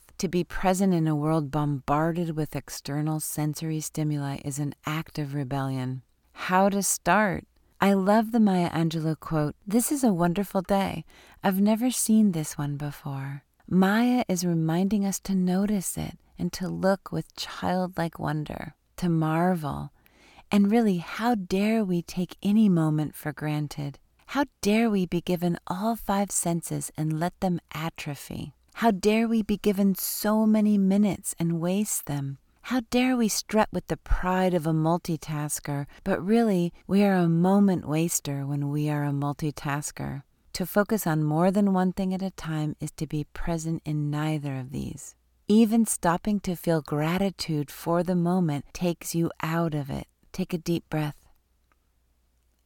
To be present in a world bombarded with external sensory stimuli is an act of rebellion. How to start? I love the maya angelo quote this is a wonderful day i've never seen this one before maya is reminding us to notice it and to look with childlike wonder to marvel and really how dare we take any moment for granted how dare we be given all five senses and let them atrophy how dare we be given so many minutes and waste them how dare we strut with the pride of a multitasker, but really we are a moment waster when we are a multitasker. To focus on more than one thing at a time is to be present in neither of these. Even stopping to feel gratitude for the moment takes you out of it. Take a deep breath.